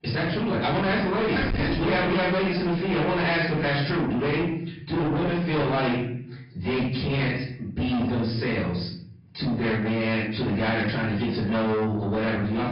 Is that true? I want to ask the ladies. That's his we, fault. we have we have ladies in the feed. I want to ask if that's true. Do they? Do the women feel like? They can't be themselves to their man, to the guy they're trying to get to know, or whatever. Do you